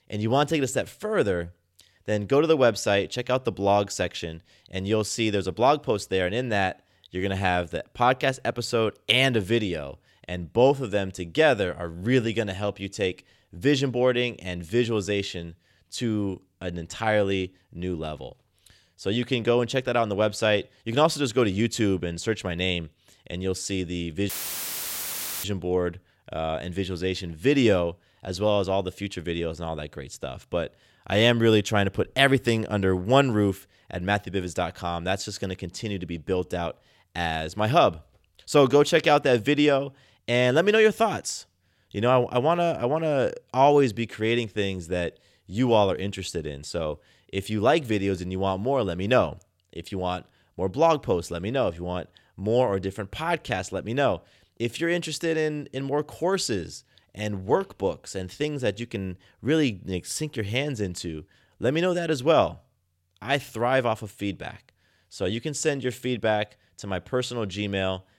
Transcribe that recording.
and you want to take it a step further, then go to the website, check out the blog section and you'll see there's a blog post there and in that, you're going to have the podcast episode and a video and both of them together are really going to help you take vision boarding and visualization to an entirely new level. So you can go and check that out on the website. You can also just go to YouTube and search my name and you'll see the vision board uh, and visualization video, as well as all the future videos and all that great stuff. But I am really trying to put everything under one roof at MatthewBivis.com That's just going to continue to be built out as my hub. So go check out that video and let me know your thoughts. You know, I I want to I always be creating things that you all are interested in. So if you like videos and you want more, let me know. If you want more blog posts, let me know. If you want more or different podcasts, let me know if you're interested in, in more courses and workbooks and things that you can really like, sink your hands into let me know that as well i thrive off of feedback so you can send your feedback to my personal gmail